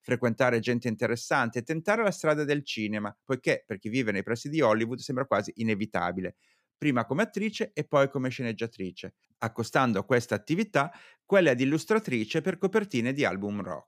frequentare gente interessante e tentare la strada del cinema, poiché per chi vive nei pressi di Hollywood sembra quasi inevitabile, prima come attrice e poi come sceneggiatrice, accostando a questa attività quella di illustratrice per copertine di album